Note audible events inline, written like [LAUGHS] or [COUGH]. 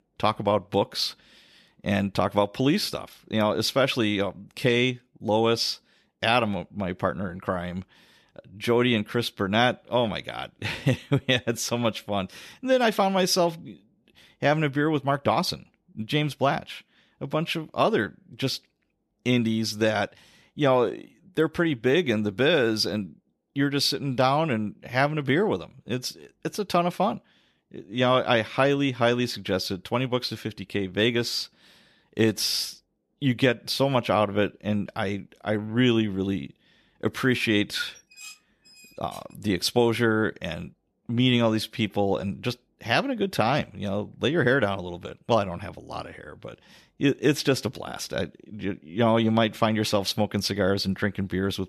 talk about books and talk about police stuff. You know, especially you know, Kay, Lois, Adam, my partner in crime, Jody, and Chris Burnett. Oh my god, [LAUGHS] we had so much fun. And then I found myself having a beer with Mark Dawson, James Blatch. A bunch of other just indies that you know they're pretty big in the biz, and you're just sitting down and having a beer with them. It's it's a ton of fun, you know. I highly highly suggest Twenty bucks to fifty k Vegas. It's you get so much out of it, and I I really really appreciate uh, the exposure and meeting all these people and just having a good time you know lay your hair down a little bit well i don't have a lot of hair but it's just a blast I, you, you know you might find yourself smoking cigars and drinking beers